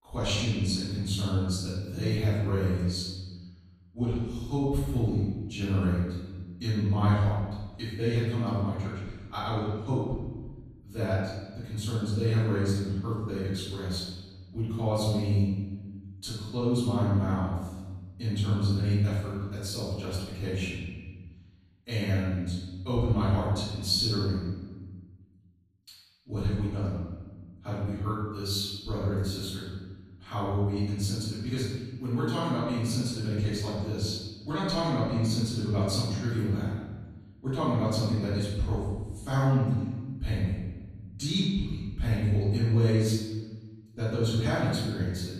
questions and concerns that they have raised would hopefully generate in my heart. If they had come out of my church, I, I would hope that the concerns they have raised and the hurt that they've expressed. Would cause me to close my mouth in terms of any effort at self justification and open my heart to considering what have we done? How did we hurt this brother and sister? How were we insensitive? Because when we're talking about being sensitive in a case like this, we're not talking about being sensitive about some trivial matter. We're talking about something that is profoundly painful, deeply painful in ways. That those who haven't experienced it